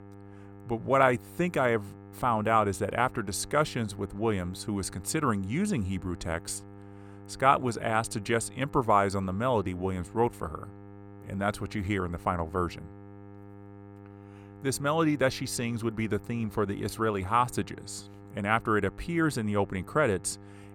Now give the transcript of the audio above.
But what I think I have found out is that after discussions with Williams, who was considering using Hebrew texts, Scott was asked to just improvise on the melody Williams wrote for her, and that's what you hear in the final version. This melody that she sings would be the theme for the Israeli hostages, and after it appears in the opening credits,